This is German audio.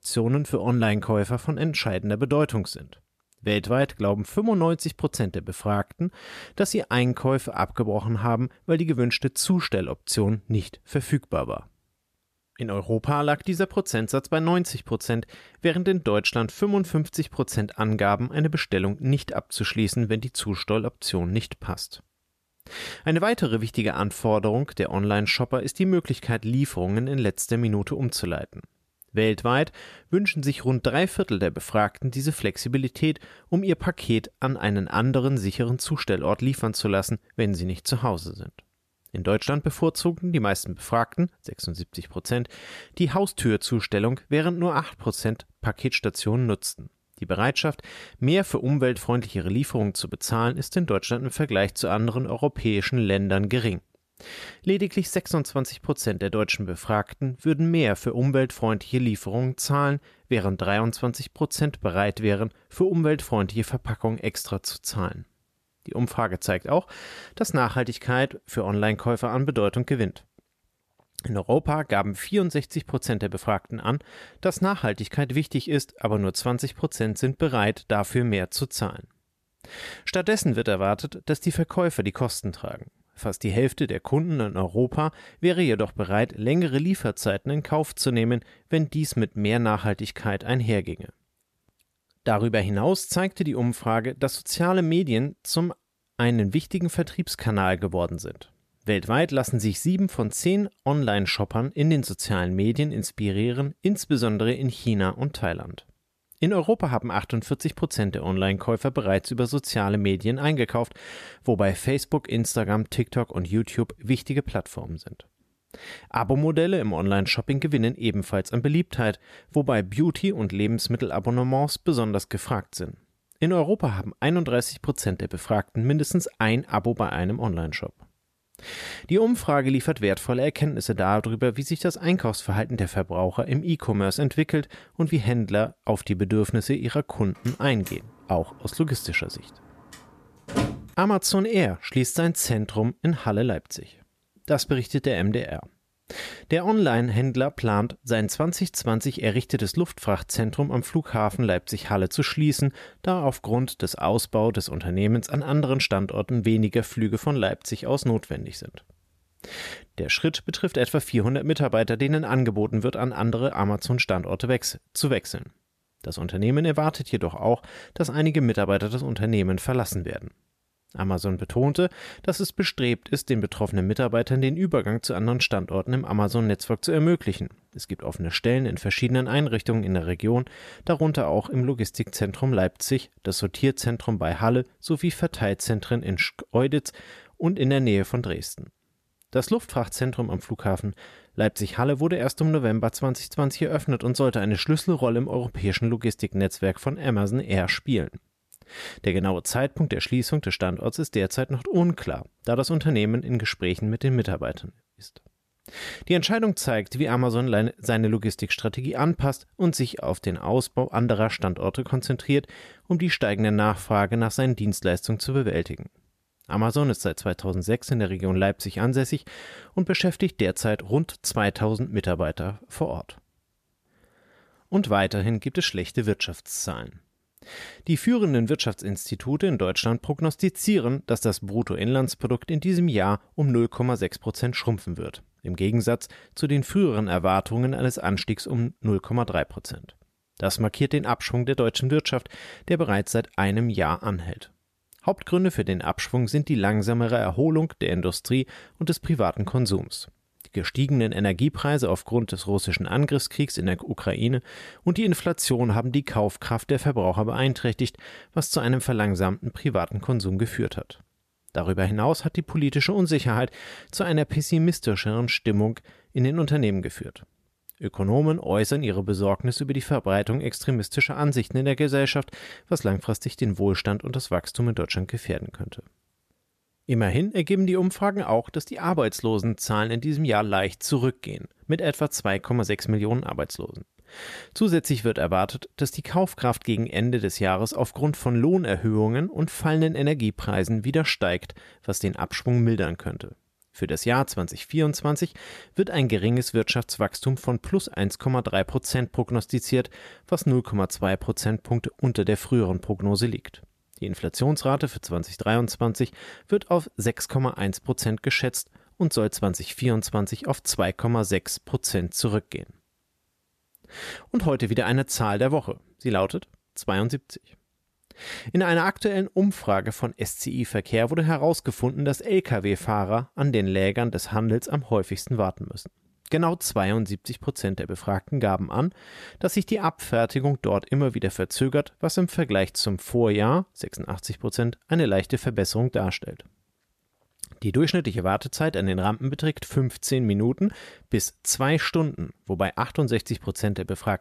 für Online-Käufer von entscheidender Bedeutung sind. Weltweit glauben 95% der Befragten, dass sie Einkäufe abgebrochen haben, weil die gewünschte Zustelloption nicht verfügbar war. In Europa lag dieser Prozentsatz bei 90 Prozent, während in Deutschland 55 Prozent angaben, eine Bestellung nicht abzuschließen, wenn die Zustelloption nicht passt. Eine weitere wichtige Anforderung der Online-Shopper ist die Möglichkeit, Lieferungen in letzter Minute umzuleiten. Weltweit wünschen sich rund drei Viertel der Befragten diese Flexibilität, um ihr Paket an einen anderen sicheren Zustellort liefern zu lassen, wenn sie nicht zu Hause sind. In Deutschland bevorzugten die meisten Befragten, 76 die Haustürzustellung, während nur 8 Prozent Paketstationen nutzten. Die Bereitschaft, mehr für umweltfreundlichere Lieferungen zu bezahlen, ist in Deutschland im Vergleich zu anderen europäischen Ländern gering. Lediglich 26 Prozent der deutschen Befragten würden mehr für umweltfreundliche Lieferungen zahlen, während 23 Prozent bereit wären, für umweltfreundliche Verpackungen extra zu zahlen. Die Umfrage zeigt auch, dass Nachhaltigkeit für Online-Käufer an Bedeutung gewinnt. In Europa gaben 64% der Befragten an, dass Nachhaltigkeit wichtig ist, aber nur 20% sind bereit, dafür mehr zu zahlen. Stattdessen wird erwartet, dass die Verkäufer die Kosten tragen. Fast die Hälfte der Kunden in Europa wäre jedoch bereit, längere Lieferzeiten in Kauf zu nehmen, wenn dies mit mehr Nachhaltigkeit einherginge. Darüber hinaus zeigte die Umfrage, dass soziale Medien zum einen wichtigen Vertriebskanal geworden sind. Weltweit lassen sich sieben von zehn Online-Shoppern in den sozialen Medien inspirieren, insbesondere in China und Thailand. In Europa haben 48 Prozent der Online-Käufer bereits über soziale Medien eingekauft, wobei Facebook, Instagram, TikTok und YouTube wichtige Plattformen sind. Abo-Modelle im Online-Shopping gewinnen ebenfalls an Beliebtheit, wobei Beauty- und Lebensmittelabonnements besonders gefragt sind. In Europa haben 31 Prozent der Befragten mindestens ein Abo bei einem Onlineshop. Die Umfrage liefert wertvolle Erkenntnisse darüber, wie sich das Einkaufsverhalten der Verbraucher im E-Commerce entwickelt und wie Händler auf die Bedürfnisse ihrer Kunden eingehen, auch aus logistischer Sicht. Amazon Air schließt sein Zentrum in Halle Leipzig. Das berichtet der MDR. Der Online-Händler plant, sein 2020 errichtetes Luftfrachtzentrum am Flughafen Leipzig-Halle zu schließen, da aufgrund des Ausbaus des Unternehmens an anderen Standorten weniger Flüge von Leipzig aus notwendig sind. Der Schritt betrifft etwa 400 Mitarbeiter, denen angeboten wird, an andere Amazon-Standorte zu wechseln. Das Unternehmen erwartet jedoch auch, dass einige Mitarbeiter das Unternehmen verlassen werden. Amazon betonte, dass es bestrebt ist, den betroffenen Mitarbeitern den Übergang zu anderen Standorten im Amazon-Netzwerk zu ermöglichen. Es gibt offene Stellen in verschiedenen Einrichtungen in der Region, darunter auch im Logistikzentrum Leipzig, das Sortierzentrum bei Halle sowie Verteilzentren in Schkeuditz und in der Nähe von Dresden. Das Luftfrachtzentrum am Flughafen Leipzig-Halle wurde erst im November 2020 eröffnet und sollte eine Schlüsselrolle im europäischen Logistiknetzwerk von Amazon Air spielen. Der genaue Zeitpunkt der Schließung des Standorts ist derzeit noch unklar, da das Unternehmen in Gesprächen mit den Mitarbeitern ist. Die Entscheidung zeigt, wie Amazon seine Logistikstrategie anpasst und sich auf den Ausbau anderer Standorte konzentriert, um die steigende Nachfrage nach seinen Dienstleistungen zu bewältigen. Amazon ist seit 2006 in der Region Leipzig ansässig und beschäftigt derzeit rund 2000 Mitarbeiter vor Ort. Und weiterhin gibt es schlechte Wirtschaftszahlen. Die führenden Wirtschaftsinstitute in Deutschland prognostizieren, dass das Bruttoinlandsprodukt in diesem Jahr um 0,6 Prozent schrumpfen wird, im Gegensatz zu den früheren Erwartungen eines Anstiegs um 0,3 Prozent. Das markiert den Abschwung der deutschen Wirtschaft, der bereits seit einem Jahr anhält. Hauptgründe für den Abschwung sind die langsamere Erholung der Industrie und des privaten Konsums gestiegenen Energiepreise aufgrund des russischen Angriffskriegs in der Ukraine und die Inflation haben die Kaufkraft der Verbraucher beeinträchtigt, was zu einem verlangsamten privaten Konsum geführt hat. Darüber hinaus hat die politische Unsicherheit zu einer pessimistischeren Stimmung in den Unternehmen geführt. Ökonomen äußern ihre Besorgnis über die Verbreitung extremistischer Ansichten in der Gesellschaft, was langfristig den Wohlstand und das Wachstum in Deutschland gefährden könnte. Immerhin ergeben die Umfragen auch, dass die Arbeitslosenzahlen in diesem Jahr leicht zurückgehen, mit etwa 2,6 Millionen Arbeitslosen. Zusätzlich wird erwartet, dass die Kaufkraft gegen Ende des Jahres aufgrund von Lohnerhöhungen und fallenden Energiepreisen wieder steigt, was den Abschwung mildern könnte. Für das Jahr 2024 wird ein geringes Wirtschaftswachstum von plus 1,3 Prozent prognostiziert, was 0,2 Prozentpunkte unter der früheren Prognose liegt. Die Inflationsrate für 2023 wird auf 6,1% geschätzt und soll 2024 auf 2,6% zurückgehen. Und heute wieder eine Zahl der Woche. Sie lautet 72. In einer aktuellen Umfrage von SCI-Verkehr wurde herausgefunden, dass Lkw-Fahrer an den Lägern des Handels am häufigsten warten müssen. Genau 72% der befragten Gaben an, dass sich die Abfertigung dort immer wieder verzögert, was im Vergleich zum Vorjahr 86% eine leichte Verbesserung darstellt. Die durchschnittliche Wartezeit an den Rampen beträgt 15 Minuten bis 2 Stunden, wobei 68% der